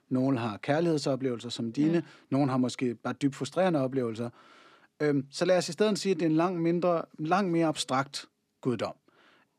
nogen har kærlighedsoplevelser som dine, ja. nogen har måske bare dybt frustrerende oplevelser. Så lad os i stedet sige, at det er en langt lang mere abstrakt guddom.